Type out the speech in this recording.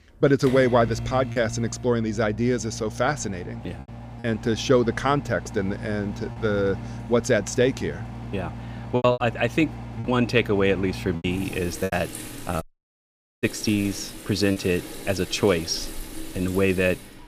but it's a way why this podcast and exploring these ideas is so fascinating. Yeah, and to show the context and and the what's at stake here. Yeah. Well, I I think one takeaway at least for me is that uh, '60s presented as a choice in the way that.